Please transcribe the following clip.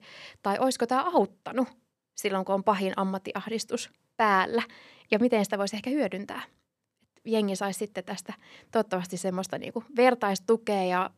tai olisiko tämä auttanut silloin, kun on pahin ammattiahdistus päällä ja miten sitä voisi ehkä hyödyntää jengi saisi sitten tästä toivottavasti semmoista niin vertaistukea ja